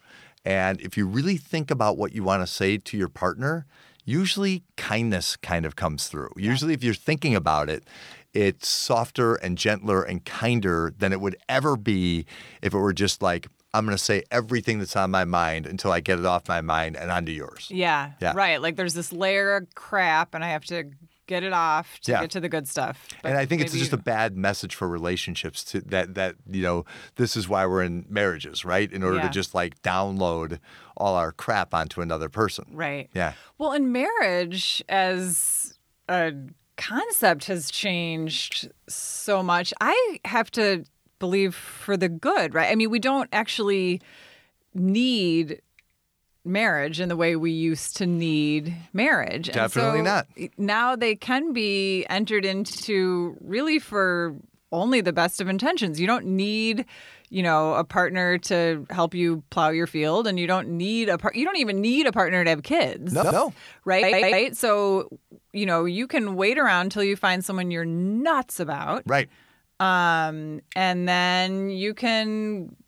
And if you really think about what you want to say to your partner, usually kindness kind of comes through. Yeah. Usually, if you're thinking about it, it's softer and gentler and kinder than it would ever be if it were just like, I'm going to say everything that's on my mind until I get it off my mind and onto yours. Yeah, yeah. right. Like there's this layer of crap, and I have to get it off to yeah. get to the good stuff but and i think maybe... it's just a bad message for relationships to, that that you know this is why we're in marriages right in order yeah. to just like download all our crap onto another person right yeah well in marriage as a concept has changed so much i have to believe for the good right i mean we don't actually need Marriage in the way we used to need marriage. Definitely and so not. Now they can be entered into really for only the best of intentions. You don't need, you know, a partner to help you plow your field and you don't need a part, you don't even need a partner to have kids. No. Right. So, you know, you can wait around until you find someone you're nuts about. Right. Um And then you can